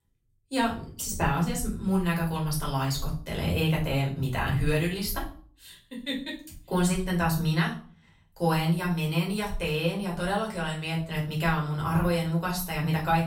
Ja siis pääasiassa mun näkökulmasta laiskottelee eikä tee mitään hyödyllistä. Kun sitten taas minä Koen ja menen ja teen ja todellakin olen miettinyt, mikä on mun arvojen mukaista ja mitä